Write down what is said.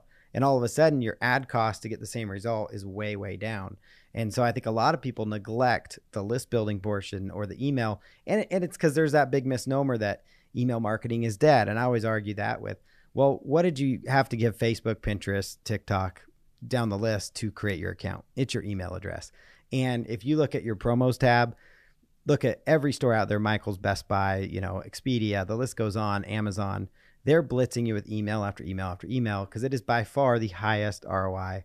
And all of a sudden, your ad cost to get the same result is way, way down. And so I think a lot of people neglect the list building portion or the email. And it's because there's that big misnomer that email marketing is dead. And I always argue that with well, what did you have to give Facebook, Pinterest, TikTok down the list to create your account? It's your email address. And if you look at your promos tab, Look at every store out there, Michaels, Best Buy, you know, Expedia, the list goes on, Amazon. They're blitzing you with email after email after email cuz it is by far the highest ROI